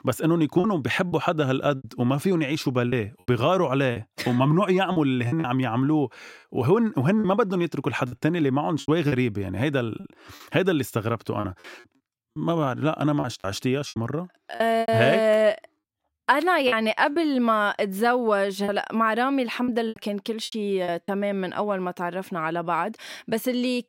بس انهم يكونوا بحبوا حدا هالقد وما فيهم يعيشوا بلاه وبيغاروا عليه وممنوع يعمل اللي هن عم يعملوه وهن, وهن ما بدهم يتركوا الحد الثاني اللي معهم شوي غريب يعني هيدا هيدا اللي استغربته انا. ما ب... لا انا ما عشت عشتيها شي مره؟ هيك؟ أنا يعني قبل ما أتزوج هلا مع رامي الحمد لله كان كل شيء تمام من أول ما تعرفنا على بعض بس اللي